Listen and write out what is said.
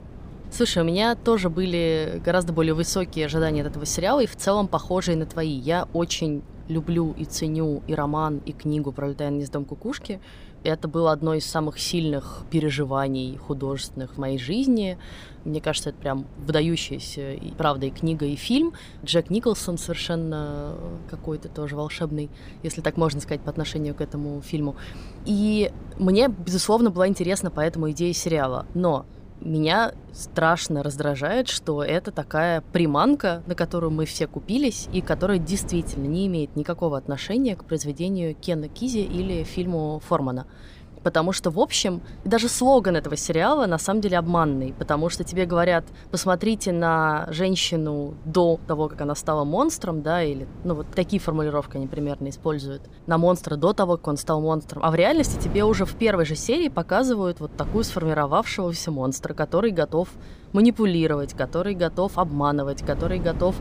Слушай, у меня тоже были гораздо более высокие ожидания от этого сериала, и в целом похожие на твои. Я очень люблю и ценю и роман, и книгу про Лютая Нездом Кукушки. Это было одно из самых сильных переживаний художественных в моей жизни. Мне кажется, это прям выдающаяся, правда, и книга, и фильм. Джек Николсон совершенно какой-то тоже волшебный, если так можно сказать, по отношению к этому фильму. И мне, безусловно, была интересна поэтому идея сериала. Но меня страшно раздражает, что это такая приманка, на которую мы все купились, и которая действительно не имеет никакого отношения к произведению Кена Кизи или фильму Формана. Потому что, в общем, даже слоган этого сериала на самом деле обманный. Потому что тебе говорят, посмотрите на женщину до того, как она стала монстром, да, или, ну вот такие формулировки они примерно используют, на монстра до того, как он стал монстром. А в реальности тебе уже в первой же серии показывают вот такую сформировавшегося монстра, который готов манипулировать, который готов обманывать, который готов